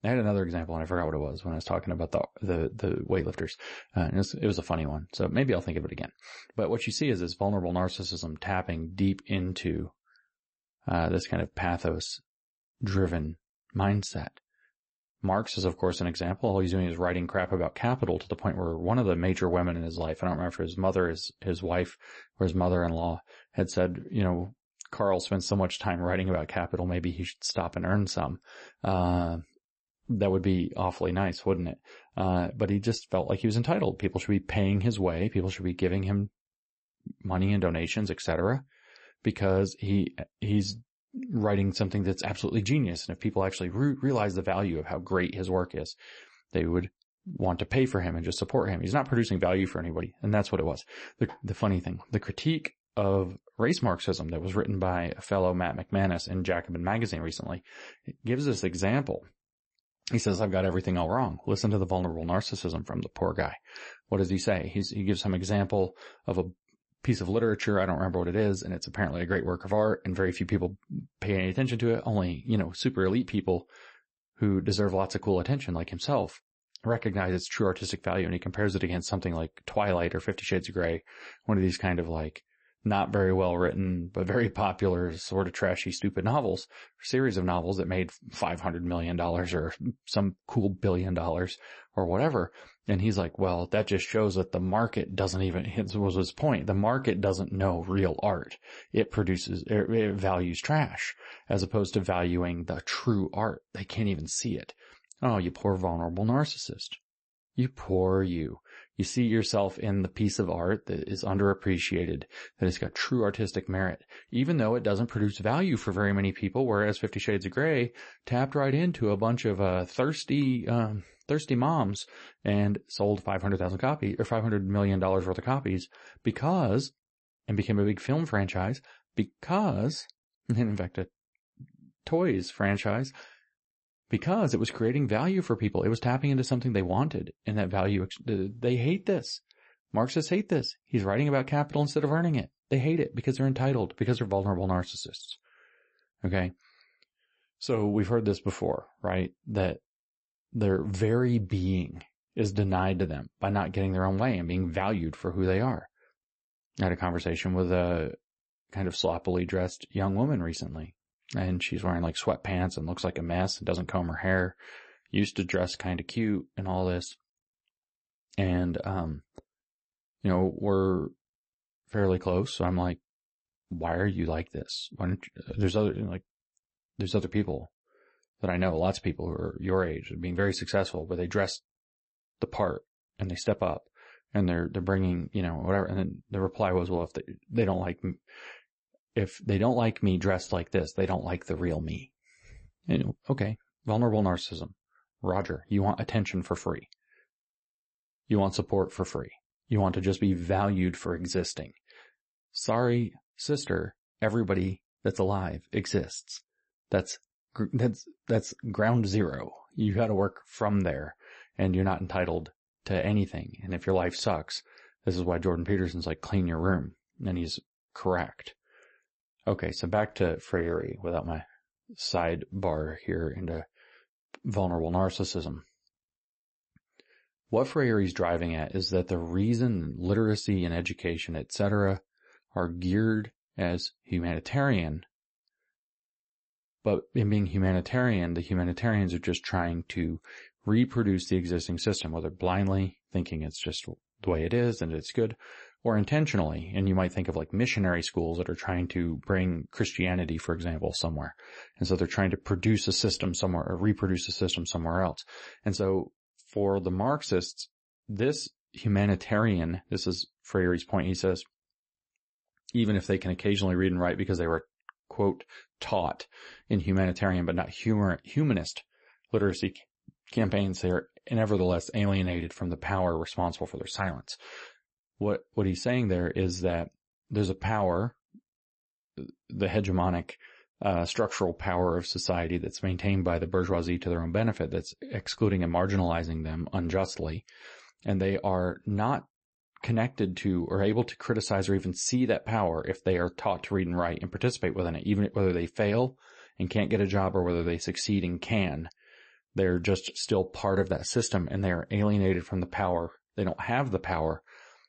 I had another example and I forgot what it was when I was talking about the the, the weightlifters. Uh, and it, was, it was a funny one, so maybe I'll think of it again. But what you see is this vulnerable narcissism tapping deep into uh, this kind of pathos-driven mindset marx is of course an example all he's doing is writing crap about capital to the point where one of the major women in his life i don't remember if his mother his, his wife or his mother-in-law had said you know carl spends so much time writing about capital maybe he should stop and earn some uh, that would be awfully nice wouldn't it uh, but he just felt like he was entitled people should be paying his way people should be giving him money and donations etc because he he's Writing something that's absolutely genius. And if people actually re- realize the value of how great his work is, they would want to pay for him and just support him. He's not producing value for anybody. And that's what it was. The, the funny thing, the critique of race Marxism that was written by a fellow Matt McManus in Jacobin Magazine recently gives this example. He says, I've got everything all wrong. Listen to the vulnerable narcissism from the poor guy. What does he say? He's, he gives some example of a Piece of literature. I don't remember what it is. And it's apparently a great work of art, and very few people pay any attention to it. Only, you know, super elite people who deserve lots of cool attention, like himself, recognize its true artistic value. And he compares it against something like Twilight or Fifty Shades of Grey, one of these kind of like not very well written but very popular sort of trashy stupid novels series of novels that made 500 million dollars or some cool billion dollars or whatever and he's like well that just shows that the market doesn't even it was his point the market doesn't know real art it produces it, it values trash as opposed to valuing the true art they can't even see it oh you poor vulnerable narcissist you poor you! You see yourself in the piece of art that is underappreciated, that has got true artistic merit, even though it doesn't produce value for very many people. Whereas Fifty Shades of Grey tapped right into a bunch of uh, thirsty um, thirsty moms and sold five hundred thousand copies or five hundred million dollars worth of copies because and became a big film franchise because and in fact a toys franchise. Because it was creating value for people. It was tapping into something they wanted. And that value, they hate this. Marxists hate this. He's writing about capital instead of earning it. They hate it because they're entitled, because they're vulnerable narcissists. Okay. So we've heard this before, right? That their very being is denied to them by not getting their own way and being valued for who they are. I had a conversation with a kind of sloppily dressed young woman recently and she's wearing like sweatpants and looks like a mess and doesn't comb her hair used to dress kind of cute and all this and um you know we're fairly close so i'm like why are you like this why don't you there's other you know, like there's other people that i know lots of people who are your age are being very successful but they dress the part and they step up and they're they're bringing you know whatever and then the reply was well if they they don't like me, if they don't like me dressed like this, they don't like the real me. Okay, vulnerable narcissism. Roger, you want attention for free. You want support for free. You want to just be valued for existing. Sorry, sister. Everybody that's alive exists. That's, that's, that's ground zero. You got to work from there and you're not entitled to anything. And if your life sucks, this is why Jordan Peterson's like, clean your room. And he's correct okay so back to freire without my sidebar here into vulnerable narcissism what freire is driving at is that the reason literacy and education etc are geared as humanitarian but in being humanitarian the humanitarians are just trying to reproduce the existing system whether blindly thinking it's just the way it is and it's good Or intentionally, and you might think of like missionary schools that are trying to bring Christianity, for example, somewhere. And so they're trying to produce a system somewhere or reproduce a system somewhere else. And so for the Marxists, this humanitarian, this is Freire's point, he says, even if they can occasionally read and write because they were, quote, taught in humanitarian but not humanist literacy campaigns, they are nevertheless alienated from the power responsible for their silence. What, what he's saying there is that there's a power, the hegemonic uh, structural power of society that's maintained by the bourgeoisie to their own benefit, that's excluding and marginalizing them unjustly. And they are not connected to or able to criticize or even see that power if they are taught to read and write and participate within it, even whether they fail and can't get a job or whether they succeed and can. They're just still part of that system and they are alienated from the power. They don't have the power.